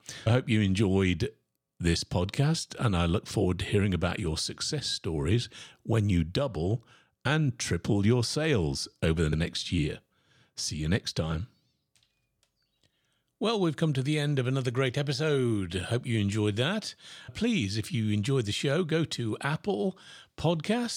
I hope you enjoyed this podcast, and I look forward to hearing about your success stories when you double and triple your sales over the next year. See you next time. Well, we've come to the end of another great episode. Hope you enjoyed that. Please, if you enjoyed the show, go to Apple